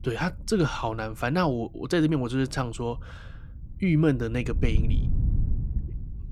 对他这个好难。反正我我在这边我就是唱说，郁闷的那个背影里